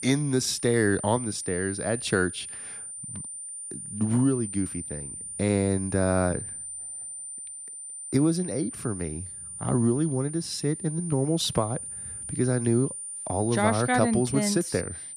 In the stair, on the stairs at church, really goofy thing, and uh, it was an eight for me. I really wanted to sit in the normal spot because I knew all Josh of our couples intense. would sit there.